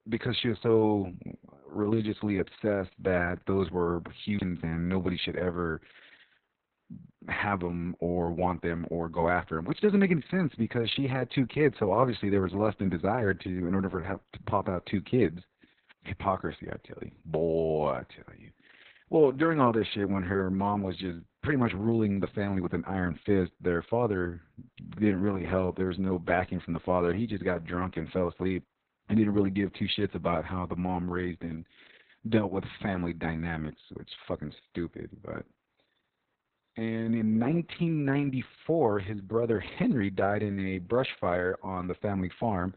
because she was so religiously obsessed that those were humans and nobody should ever have them or want them or go after them which doesn't make any sense because she had two kids so obviously there was lust and desire to in order for her to, have to pop out two kids hypocrisy i tell you boy i tell you well during all this shit when her mom was just pretty much ruling the family with an iron fist their father didn't really help there was no backing from the father he just got drunk and fell asleep and didn't really give two shits about how the mom raised and dealt with family dynamics which is fucking stupid but and in 1994 his brother henry died in a brush fire on the family farm